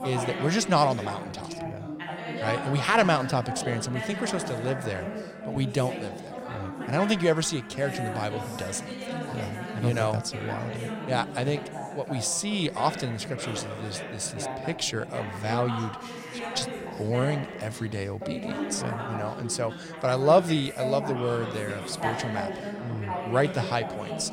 is that we're just not on the mountaintop. Yeah. Right. And we had a mountaintop experience, and we think we're supposed to live there. But we don't live there. Right. And I don't think you ever see a character in the Bible who does live there. Yeah. I don't you know? think That's a reality. Yeah. I yeah. think what we see often in the scriptures is this, this this picture of valued, just boring everyday obedience. Yeah. You know? And so but I love the I love the word there of spiritual mapping. Mm. Write the high points